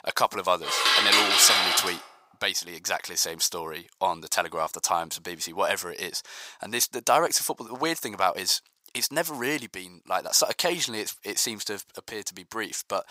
a couple of others, and they'll all suddenly tweet basically exactly the same story on the Telegraph, the Times, the BBC, whatever it is. And this the director of football, the weird thing about it is it's never really been like that so occasionally it's, it seems to appear to be brief but